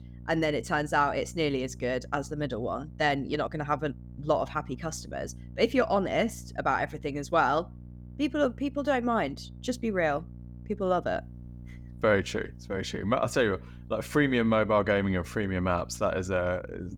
and then it turns out it's nearly as good as the middle one then you're not going to have a lot of happy customers but if you're honest about everything as well people people don't mind just be real people love it very true it's very true I'll tell you what, like freemium mobile gaming and freemium apps that is a